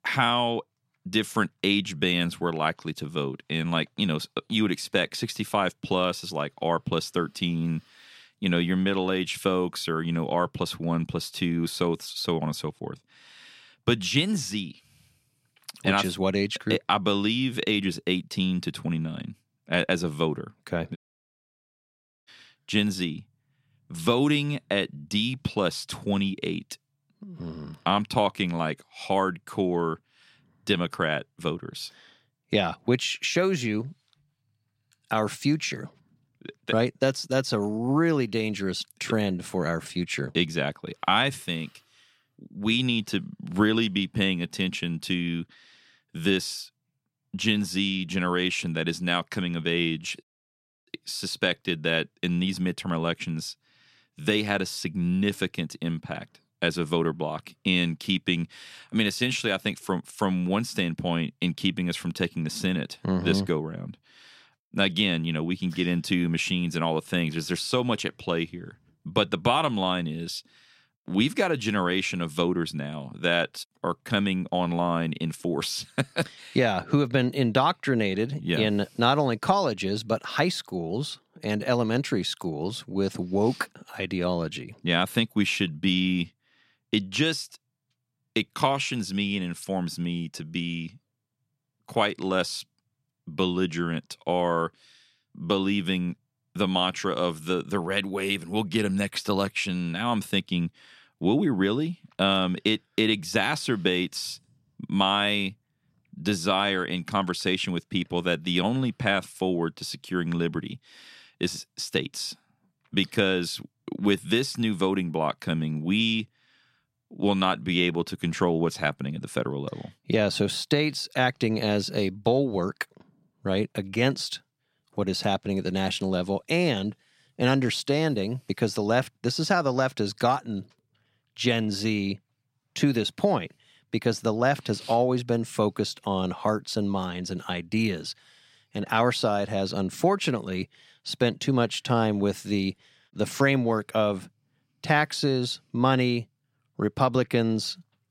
how different age bands were likely to vote and like you know you would expect 65 plus is like r plus 13 you know your middle-aged folks or you know r plus one plus two so so on and so forth but gen z which and is I, what age group i believe ages 18 to 29 a, as a voter okay is gen z voting at d plus 28 hmm. i'm talking like hardcore democrat voters. Yeah, which shows you our future. That, right? That's that's a really dangerous trend for our future. Exactly. I think we need to really be paying attention to this Gen Z generation that is now coming of age. suspected that in these midterm elections they had a significant impact as a voter block in keeping I mean, essentially I think from from one standpoint in keeping us from taking the Senate mm-hmm. this go round. again, you know, we can get into machines and all the things. There's there's so much at play here. But the bottom line is we've got a generation of voters now that are coming online in force. yeah. Who have been indoctrinated yeah. in not only colleges, but high schools and elementary schools with woke ideology. Yeah, I think we should be it just it cautions me and informs me to be quite less belligerent or believing the mantra of the, the red wave and we'll get them next election. Now I'm thinking, will we really? Um, it it exacerbates my desire in conversation with people that the only path forward to securing liberty is states because with this new voting block coming, we, will not be able to control what's happening at the federal level. Yeah, so states acting as a bulwark, right, against what is happening at the national level and an understanding because the left this is how the left has gotten Gen Z to this point because the left has always been focused on hearts and minds and ideas and our side has unfortunately spent too much time with the the framework of taxes, money, Republicans